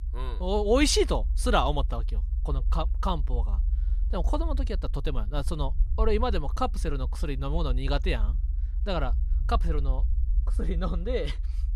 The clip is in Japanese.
うん、お美味しいとすら思ったわけよこのか漢方がでも子供の時やったらとてもやなその俺今でもカプセルの薬飲むの苦手やんだからカプセルの薬飲んで